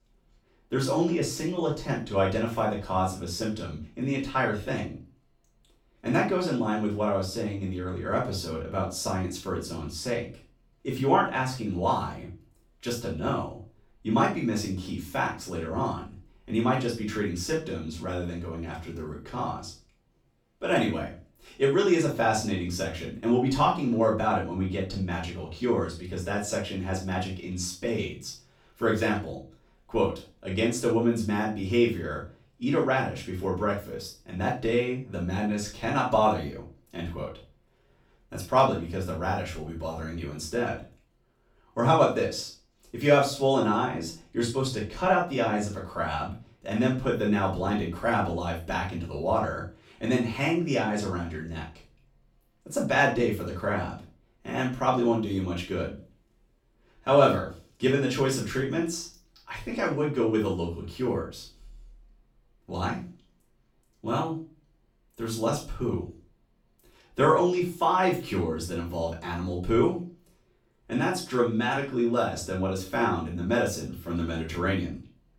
There's only a single attempt to identify the cause of a symptom in the entire thing. And that goes in line with what I was saying in the earlier episode about science for its own sake. If you aren't asking why, just to know, you might be missing key facts later on, and you might just be treating symptoms rather than going after the root cause. But anyway, it really is a fascinating section, and we'll be talking more about it when we get to magical cures, because that section has magic in spades. For example, quote, Against a woman's mad behavior, eat a radish before breakfast, and that day the madness cannot bother you. End quote. That's probably because the radish will be bothering you instead. Or, how about this? If you have swollen eyes, you're supposed to cut out the eyes of a crab, and then put the now blinded crab alive back into the water, and then hang the eyes around your neck. That's a bad day for the crab, and probably won't do you much good. However, given the choice of treatments, I think I would go with the local cures. Why? Well, there's less poo. There are only five cures that involve animal poo, and that's dramatically less than what is found in the medicine from the Mediterranean.